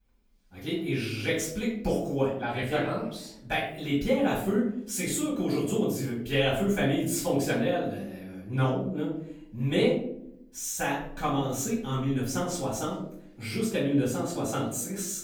OK? Et j'explique pourquoi. La référence. Bien, ben, les pierres à feu, c'est sûr qu'aujourd'hui on dit pierre à feu, famille dysfonctionnelle. Euh, non. Là. Mais... Ça a commencé en 1960 jusqu'à 1966,